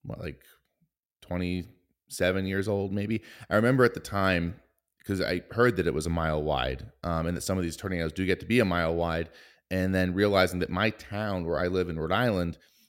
what, like 27 years old, maybe. I remember at the time, because I heard that it was a mile wide um, and that some of these tornadoes do get to be a mile wide, and then realizing that my town where i live in Rhode Island